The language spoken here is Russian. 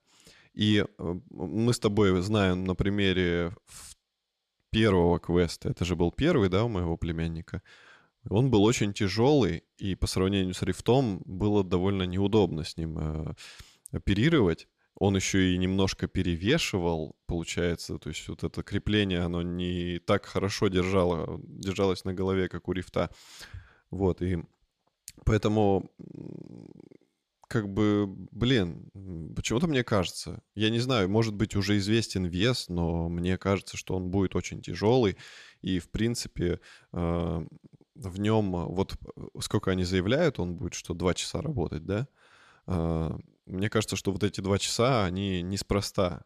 И мы с тобой знаем на примере первого квеста, это же был первый, да, у моего племянника, он был очень тяжелый, и по сравнению с рифтом было довольно неудобно с ним оперировать он еще и немножко перевешивал, получается. То есть вот это крепление, оно не так хорошо держало, держалось на голове, как у рифта. Вот, и поэтому, как бы, блин, почему-то мне кажется. Я не знаю, может быть, уже известен вес, но мне кажется, что он будет очень тяжелый. И, в принципе, в нем, вот сколько они заявляют, он будет что, два часа работать, да? Мне кажется, что вот эти два часа они неспроста.